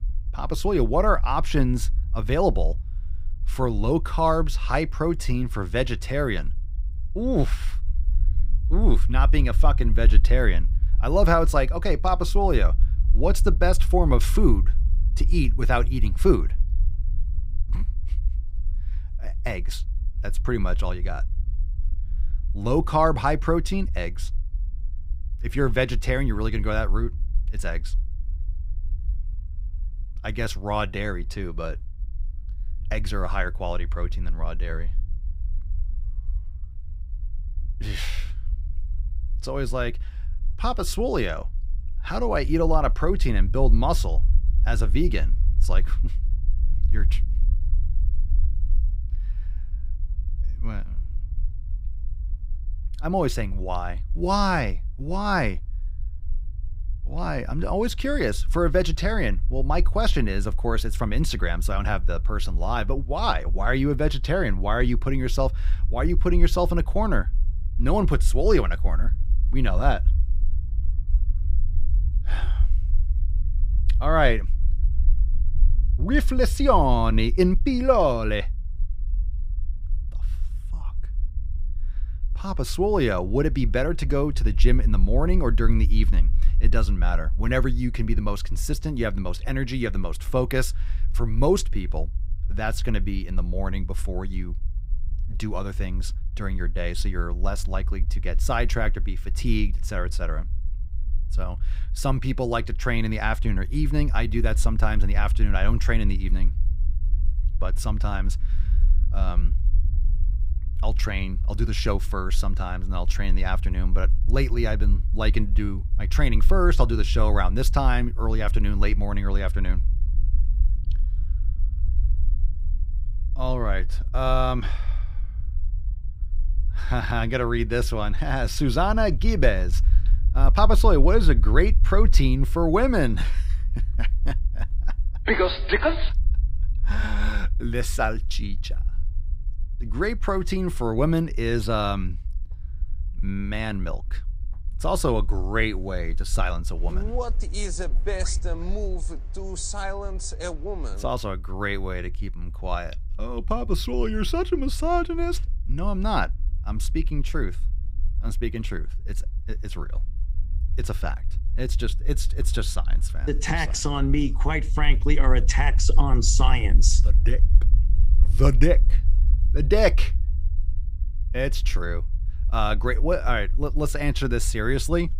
Papa Solio, what are options available for low carbs, high protein for vegetarian? Oof. Oof, not being a fucking vegetarian. I love how it's like, okay, Papa Solio, what's the best form of food to eat without eating food? Eggs. That's pretty much all you got low carb high protein eggs if you're a vegetarian you're really going to go that route it's eggs i guess raw dairy too but eggs are a higher quality protein than raw dairy it's always like papa suolio how do i eat a lot of protein and build muscle as a vegan it's like you're it well went... I'm always saying why, why, why, why. I'm always curious for a vegetarian. Well, my question is, of course, it's from Instagram, so I don't have the person live. But why? Why are you a vegetarian? Why are you putting yourself? Why are you putting yourself in a corner? No one puts Swolio in a corner. We know that. All right. Riflessioni in pilole. Papa Swolio, would it be better to go to the gym in the morning or during the evening? It doesn't matter. Whenever you can be the most consistent, you have the most energy, you have the most focus. For most people, that's going to be in the morning before you do other things during your day. So you're less likely to get sidetracked or be fatigued, et cetera, et cetera. So some people like to train in the afternoon or evening. I do that sometimes in the afternoon. I don't train in the evening, but sometimes, um, I'll train. I'll do the show first sometimes and then I'll train in the afternoon. But lately, I've been liking to do my training first. I'll do the show around this time, early afternoon, late morning, early afternoon. All right. Um, I'm going to read this one. Susana Gibes. Uh, Papa Soy, what is a great protein for women? Because, because. <pickles. laughs> Le salchicha. The great protein for women is um, man milk. It's also a great way to silence a woman. What is the best great. move to silence a woman? It's also a great way to keep them quiet. Oh, Papa Soul, you're such a misogynist. No, I'm not. I'm speaking truth. I'm speaking truth. It's, it's real. It's a fact. It's just it's it's just science, man. The attacks on me, quite frankly, are attacks on science. The dick. The dick the dick it's true uh great what, all right let, let's answer this seriously